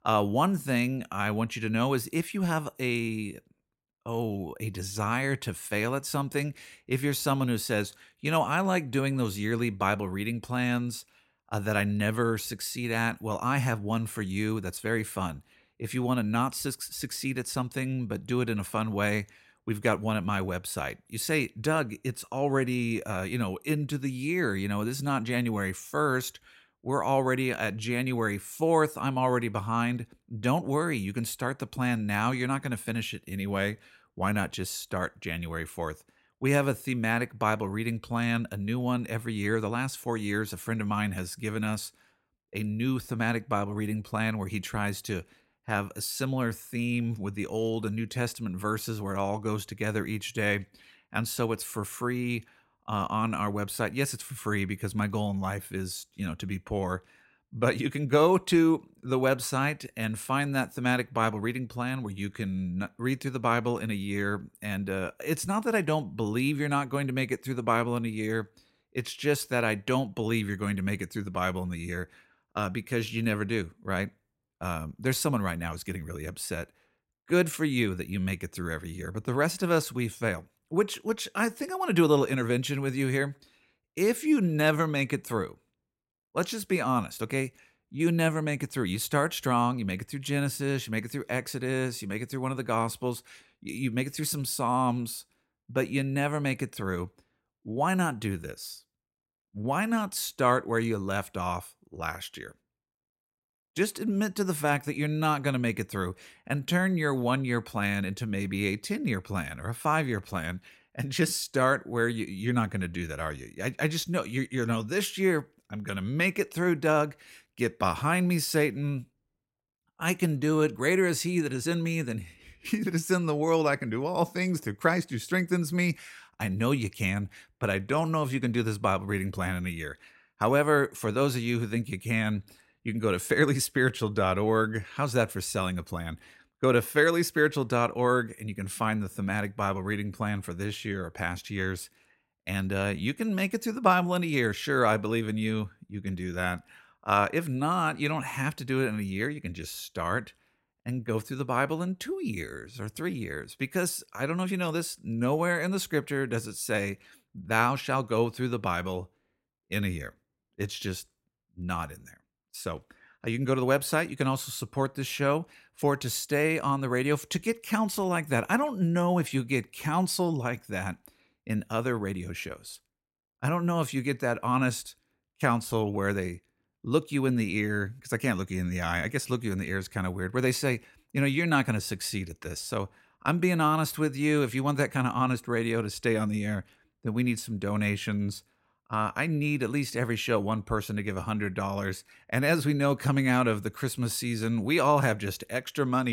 Uh, one thing I want you to know is if you have a Oh, a desire to fail at something. If you're someone who says, you know, I like doing those yearly Bible reading plans uh, that I never succeed at, well, I have one for you. That's very fun. If you want to not su- succeed at something, but do it in a fun way, we've got one at my website. You say, Doug, it's already, uh, you know, into the year. You know, this is not January 1st. We're already at January 4th. I'm already behind. Don't worry. You can start the plan now. You're not going to finish it anyway. Why not just start January 4th? We have a thematic Bible reading plan, a new one every year. The last four years, a friend of mine has given us a new thematic Bible reading plan where he tries to have a similar theme with the Old and New Testament verses where it all goes together each day. And so it's for free. Uh, on our website. yes, it's for free because my goal in life is you know to be poor. but you can go to the website and find that thematic Bible reading plan where you can read through the Bible in a year and uh, it's not that I don't believe you're not going to make it through the Bible in a year. It's just that I don't believe you're going to make it through the Bible in the year uh, because you never do, right? Um, there's someone right now who is getting really upset. Good for you that you make it through every year but the rest of us we fail. Which, which I think I want to do a little intervention with you here. If you never make it through, let's just be honest, okay? You never make it through. You start strong, you make it through Genesis, you make it through Exodus, you make it through one of the Gospels, you make it through some Psalms, but you never make it through. Why not do this? Why not start where you left off last year? Just admit to the fact that you're not going to make it through, and turn your one-year plan into maybe a ten-year plan or a five-year plan, and just start where you are not going to do that, are you? I, I just know you you know this year I'm going to make it through, Doug. Get behind me, Satan! I can do it. Greater is He that is in me than He that is in the world. I can do all things through Christ who strengthens me. I know you can, but I don't know if you can do this Bible reading plan in a year. However, for those of you who think you can. You can go to fairlyspiritual.org. How's that for selling a plan? Go to fairlyspiritual.org, and you can find the thematic Bible reading plan for this year or past years. And uh, you can make it through the Bible in a year. Sure, I believe in you. You can do that. Uh, if not, you don't have to do it in a year. You can just start and go through the Bible in two years or three years. Because I don't know if you know this, nowhere in the Scripture does it say thou shall go through the Bible in a year. It's just not in there. So, uh, you can go to the website. You can also support this show for it to stay on the radio, to get counsel like that. I don't know if you get counsel like that in other radio shows. I don't know if you get that honest counsel where they look you in the ear, because I can't look you in the eye. I guess look you in the ear is kind of weird, where they say, you know, you're not going to succeed at this. So, I'm being honest with you. If you want that kind of honest radio to stay on the air, then we need some donations. Uh, I need at least every show, one person to give $100. And as we know, coming out of the Christmas season, we all have just extra